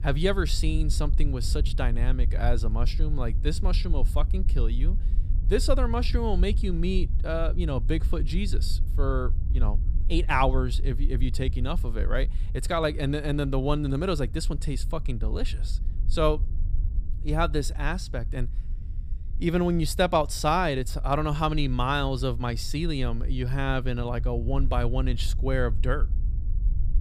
have you ever seen something with such dynamic as a mushroom? Like this mushroom will fucking kill you. This other mushroom will make you meet, uh, you know, Bigfoot Jesus for you know eight hours if, if you take enough of it, right? It's got like and and then the one in the middle is like this one tastes fucking delicious. So you have this aspect, and even when you step outside, it's I don't know how many miles of mycelium you have in a, like a one by one inch square of dirt,